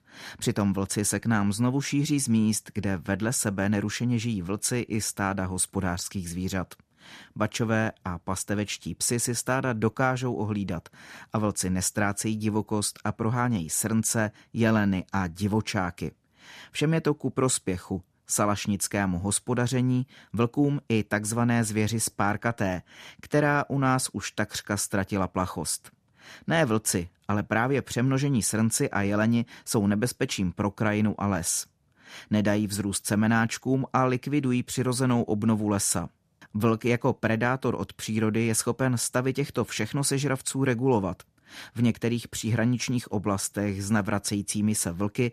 Přitom vlci se k nám znovu šíří z míst, kde vedle sebe nerušeně žijí vlci i stáda hospodářských zvířat. Bačové a pastevečtí psy si stáda dokážou ohlídat a vlci nestrácejí divokost a prohánějí srnce, jeleny a divočáky. Všem je to ku prospěchu, salašnickému hospodaření, vlkům i takzvané zvěři spárkaté, která u nás už takřka ztratila plachost. Ne vlci, ale právě přemnožení srnci a jeleni jsou nebezpečím pro krajinu a les. Nedají vzrůst semenáčkům a likvidují přirozenou obnovu lesa. Vlk jako predátor od přírody je schopen stavy těchto všechno sežravců regulovat. V některých příhraničních oblastech s navracejícími se vlky